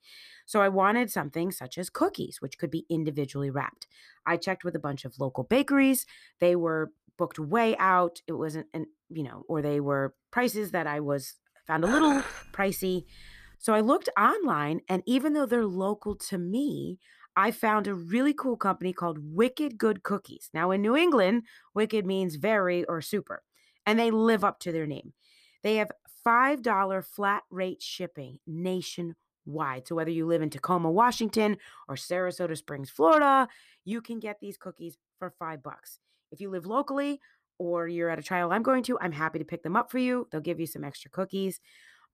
So I wanted something such as cookies, which could be individually wrapped. I checked with a bunch of local bakeries. They were Booked way out. It wasn't, an, an, you know, or they were prices that I was found a little pricey. So I looked online, and even though they're local to me, I found a really cool company called Wicked Good Cookies. Now, in New England, Wicked means very or super, and they live up to their name. They have $5 flat rate shipping nationwide. Why? So whether you live in Tacoma, Washington, or Sarasota Springs, Florida, you can get these cookies for five bucks. If you live locally, or you're at a trial I'm going to, I'm happy to pick them up for you. They'll give you some extra cookies,